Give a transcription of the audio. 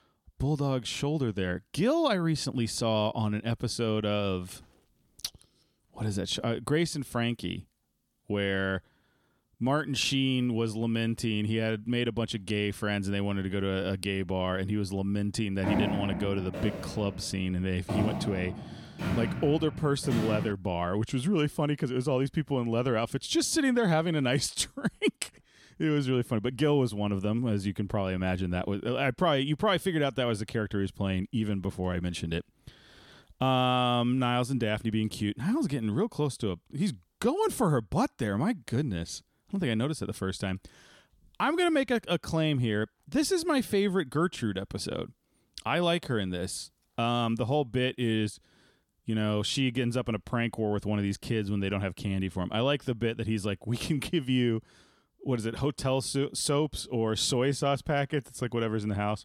Bulldog's shoulder there. Gil, I recently saw on an episode of. What is that? Uh, Grace and Frankie, where. Martin Sheen was lamenting he had made a bunch of gay friends and they wanted to go to a, a gay bar and he was lamenting that he didn't want to go to the big club scene and they, he went to a like older person leather bar, which was really funny because it was all these people in leather outfits just sitting there having a nice drink. it was really funny. But Gil was one of them, as you can probably imagine that was I probably you probably figured out that was the character he was playing even before I mentioned it. Um Niles and Daphne being cute. Niles getting real close to a he's going for her butt there, my goodness. I don't think I noticed it the first time. I'm going to make a, a claim here. This is my favorite Gertrude episode. I like her in this. Um, the whole bit is, you know, she ends up in a prank war with one of these kids when they don't have candy for him. I like the bit that he's like, we can give you, what is it, hotel so- soaps or soy sauce packets? It's like whatever's in the house.